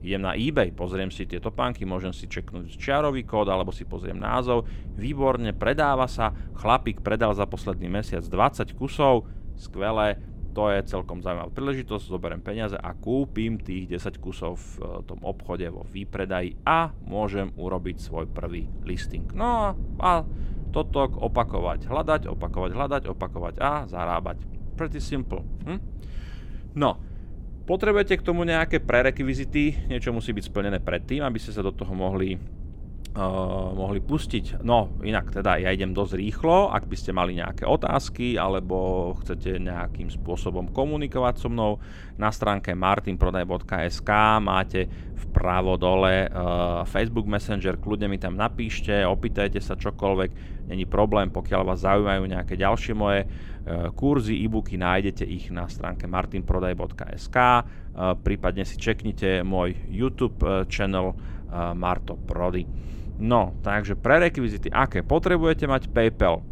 idem na eBay, pozriem si tie topánky, môžem si čeknúť čiarový kód, alebo si pozriem názov, výborne, predáva sa, chlapík predal za posledný mesiac 20 kusov, skvelé, to je celkom zaujímavá príležitosť, zoberiem peniaze a kúpim tých 10 kusov v tom obchode, vo výpredaji a môžem urobiť svoj prvý listing. No a toto opakovať, hľadať, opakovať, hľadať, opakovať a zarábať. Pretty simple. Hm? No, potrebujete k tomu nejaké prerekvizity, niečo musí byť splnené predtým, aby ste sa do toho mohli... Uh, mohli pustiť, no inak teda ja idem dosť rýchlo, ak by ste mali nejaké otázky, alebo chcete nejakým spôsobom komunikovať so mnou, na stránke martinprodaj.sk máte v pravo dole uh, facebook messenger, kľudne mi tam napíšte opýtajte sa čokoľvek, není problém, pokiaľ vás zaujímajú nejaké ďalšie moje uh, kurzy, e-booky nájdete ich na stránke martinprodaj.sk uh, prípadne si čeknite môj youtube uh, channel uh, Marto Prody. No, takže pre rekvizity, aké, potrebujete mať PayPal. Uh,